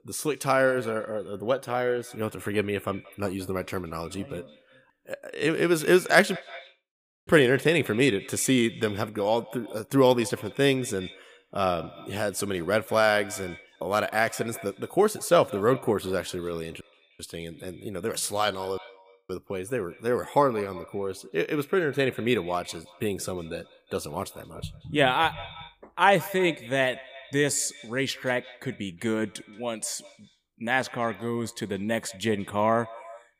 the slick tires or, or the wet tires. You don't have to forgive me if I'm not using the right terminology, right. but it, it was it was actually pretty entertaining for me to, to see them have to go all through, uh, through all these different things and um, you had so many red flags and a lot of accidents. The the course itself, the road course, is actually really interesting. And, and you know they were sliding all over the place. They were they were hardly on the course. It, it was pretty entertaining for me to watch, as being someone that doesn't watch that much. Yeah, I I think that. This racetrack could be good once NASCAR goes to the next gen car,